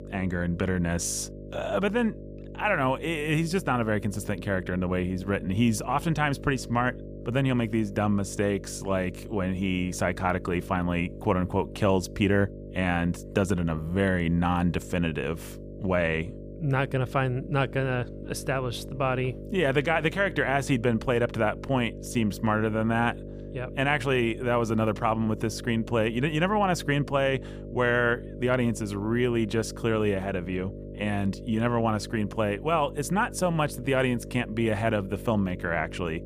anger and bitterness. Uh, but then, I don't know, it, it, he's just not a very consistent character in the way he's written. He's oftentimes pretty smart, but then he'll make these dumb mistakes, like when he psychotically finally, quote unquote, kills Peter and does it in a very non definitive way. Not going to find, not going to establish the body. Yeah, the guy, the character as he'd been played up to that point seemed smarter than that. Yeah. And actually, that was another problem with this screenplay. You, you never want a screenplay where the audience is really just clearly ahead of you. And you never want a screenplay, well, it's not so much that the audience can't be ahead of the filmmaker, actually.